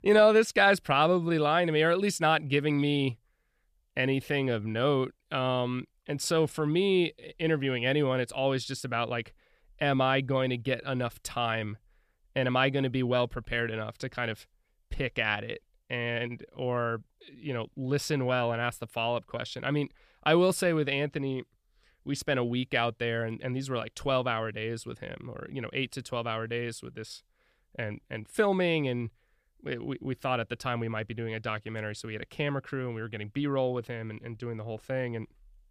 you know this guy's probably lying to me, or at least not giving me anything of note um, and so for me interviewing anyone it's always just about like am i going to get enough time and am i going to be well prepared enough to kind of pick at it and or you know listen well and ask the follow-up question i mean i will say with anthony we spent a week out there and, and these were like 12 hour days with him or you know 8 to 12 hour days with this and and filming and we, we thought at the time we might be doing a documentary, so we had a camera crew and we were getting b-roll with him and, and doing the whole thing. and